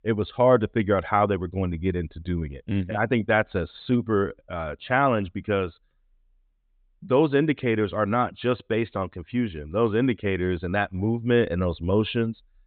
it was hard to figure out how they were going to get into doing it, mm-hmm. and I think that's a super uh, challenge because those indicators are not just based on confusion. Those indicators and that movement and those motions